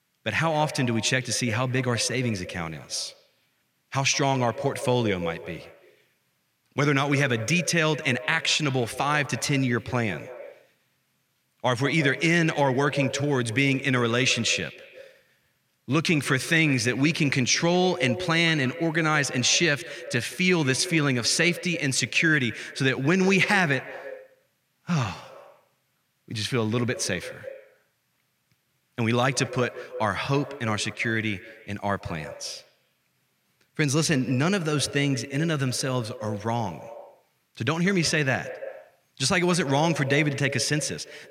But how often do we check to see how big our savings account is, how strong our portfolio might be, whether or not we have a detailed and actionable five to 10 year plan, or if we're either in or working towards being in a relationship? Looking for things that we can control and plan and organize and shift to feel this feeling of safety and security, so that when we have it, oh, we just feel a little bit safer. And we like to put our hope and our security in our plans. Friends, listen, none of those things in and of themselves are wrong. So don't hear me say that, just like it wasn't wrong for David to take a census.